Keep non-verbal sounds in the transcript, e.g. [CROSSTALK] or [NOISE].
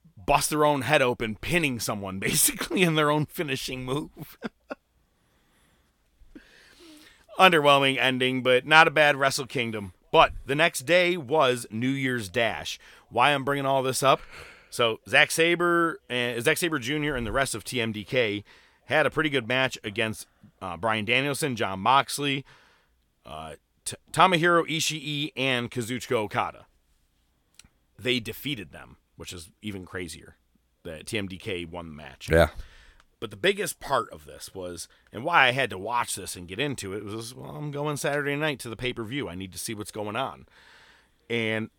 bust their own head open pinning someone basically in their own finishing move [LAUGHS] underwhelming ending but not a bad wrestle kingdom but the next day was New Year's Dash. Why I'm bringing all this up? So Zach Saber and Zack Saber Jr. and the rest of TMDK had a pretty good match against uh, Brian Danielson, John Moxley, uh, T- tamihiro Ishii, and Kazuchika Okada. They defeated them, which is even crazier. That TMDK won the match. Yeah. But the biggest part of this was, and why I had to watch this and get into it, was, well, I'm going Saturday night to the pay per view. I need to see what's going on. And